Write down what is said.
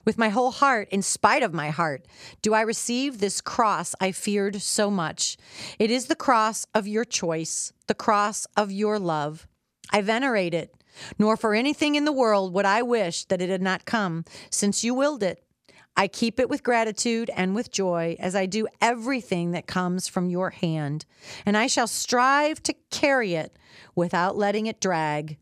With my whole heart, in spite of my heart, do I receive this cross I feared so much. It is the cross of your choice, the cross of your love. I venerate it, nor for anything in the world would I wish that it had not come, since you willed it. I keep it with gratitude and with joy as I do everything that comes from your hand. And I shall strive to carry it without letting it drag